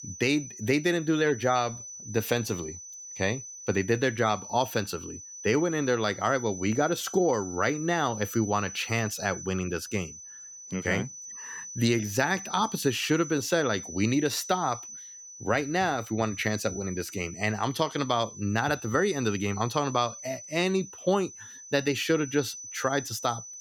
they they didn't do their job defensively. Okay. But they did their job offensively. They went in there like, all right, well, we gotta score right now if we want a chance at winning this game. Okay. okay the exact opposite should have been said like we need to stop right now if we want a chance at winning this game and i'm talking about not at the very end of the game i'm talking about at any point that they should have just tried to stop